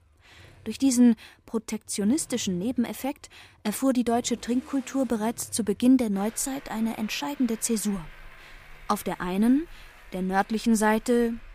Durch diesen protektionistischen Nebeneffekt erfuhr die deutsche Trinkkultur bereits zu Beginn der Neuzeit eine entscheidende Zäsur. Auf der einen, der nördlichen Seite,